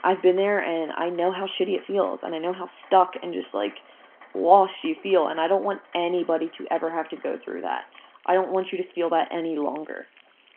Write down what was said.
I've been there and I know how shitty it feels, and I know how stuck and just like lost you feel. And I don't want anybody to ever have to go through that. I don't want you to feel that any longer.